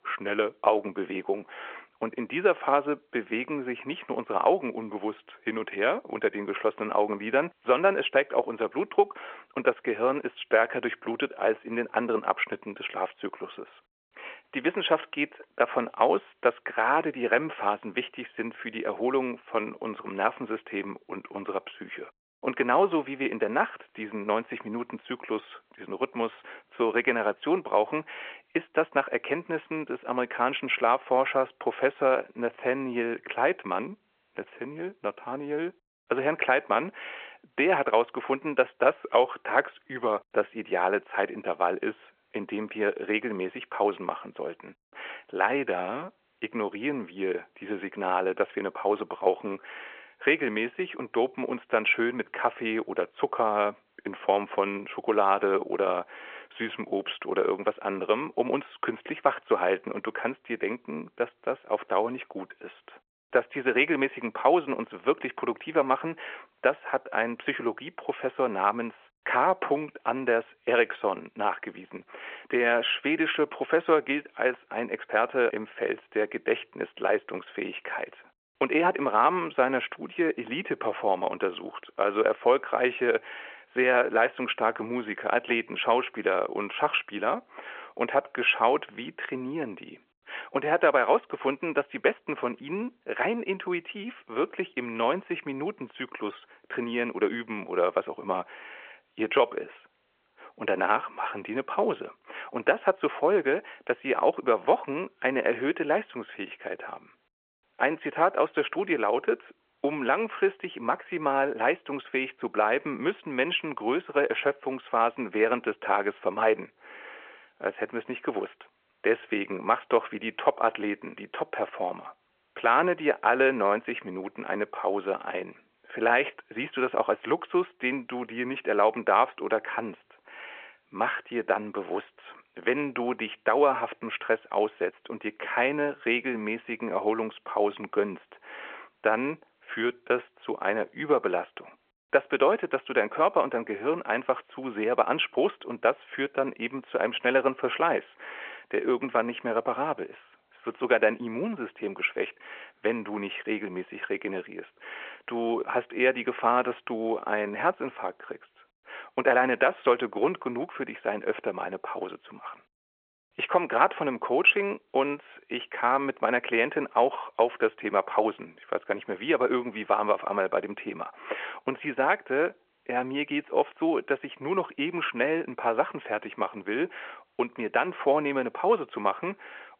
schnelle Augenbewegung. Und in dieser Phase bewegen sich nicht nur unsere Augen unbewusst hin und her unter den geschlossenen Augenlidern, sondern es steigt auch unser Blutdruck und das Gehirn ist stärker durchblutet als in den anderen Abschnitten des Schlafzykluses. Die Wissenschaft geht davon aus, dass gerade die REM-Phasen wichtig sind für die Erholung von unserem Nervensystem und unserer Psyche. Und genauso wie wir in der Nacht diesen 90-Minuten-Zyklus, diesen Rhythmus zur Regeneration brauchen, ist das nach Erkenntnissen des amerikanischen Schlafforschers Professor Nathaniel Kleitmann. Nathaniel, Nathaniel? Also Herrn Kleitmann, der hat herausgefunden, dass das auch tagsüber das ideale Zeitintervall ist, in dem wir regelmäßig Pausen machen sollten. Leider ignorieren wir diese Signale, dass wir eine Pause brauchen regelmäßig und dopen uns dann schön mit Kaffee oder Zucker in Form von Schokolade oder süßem Obst oder irgendwas anderem, um uns künstlich wach zu halten. Und du kannst dir denken, dass das auf Dauer nicht gut ist. Dass diese regelmäßigen Pausen uns wirklich produktiver machen, das hat ein Psychologieprofessor namens K. Anders Eriksson nachgewiesen. Der schwedische Professor gilt als ein Experte im Feld der Gedächtnisleistungsfähigkeit. Und er hat im Rahmen seiner Studie Elite-Performer untersucht, also erfolgreiche, sehr leistungsstarke Musiker, Athleten, Schauspieler und Schachspieler und hat geschaut, wie trainieren die. Und er hat dabei herausgefunden, dass die besten von ihnen rein intuitiv wirklich im 90-Minuten-Zyklus trainieren oder üben oder was auch immer, ihr Job ist. Und danach machen die eine Pause. Und das hat zur Folge, dass sie auch über Wochen eine erhöhte Leistungsfähigkeit haben. Ein Zitat aus der Studie lautet, um langfristig maximal leistungsfähig zu bleiben, müssen Menschen größere Erschöpfungsphasen während des Tages vermeiden. Als hätten wir es nicht gewusst. Deswegen mach's doch wie die Top-Athleten, die Top-Performer. Plane dir alle 90 Minuten eine Pause ein. Vielleicht siehst du das auch als Luxus, den du dir nicht erlauben darfst oder kannst. Mach dir dann bewusst, wenn du dich dauerhaftem Stress aussetzt und dir keine regelmäßigen Erholungspausen gönnst, dann führt das zu einer Überbelastung. Das bedeutet, dass du deinen Körper und dein Gehirn einfach zu sehr beanspruchst und das führt dann eben zu einem schnelleren Verschleiß, der irgendwann nicht mehr reparabel ist. Es wird sogar dein Immunsystem geschwächt, wenn du nicht regelmäßig regenerierst. Du hast eher die Gefahr, dass du einen Herzinfarkt kriegst. Und alleine das sollte Grund genug für dich sein, öfter mal eine Pause zu machen. Ich komme gerade von einem Coaching und ich kam mit meiner Klientin auch auf das Thema Pausen. Ich weiß gar nicht mehr wie, aber irgendwie waren wir auf einmal bei dem Thema. Und sie sagte: Ja, mir geht es oft so, dass ich nur noch eben schnell ein paar Sachen fertig machen will und mir dann vornehme, eine Pause zu machen.